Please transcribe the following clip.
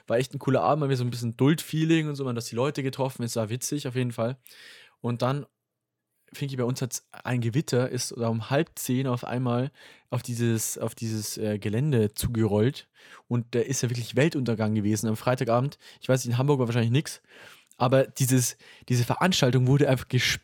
War echt ein cooler Abend, haben wir so ein bisschen Duld-Feeling und so, man, dass die Leute getroffen ist war witzig auf jeden Fall. Und dann, Fink ich bei uns hat ein Gewitter, ist um halb zehn auf einmal auf dieses, auf dieses äh, Gelände zugerollt. Und da äh, ist ja wirklich Weltuntergang gewesen am Freitagabend. Ich weiß nicht, in Hamburg war wahrscheinlich nichts. Aber dieses, diese Veranstaltung wurde einfach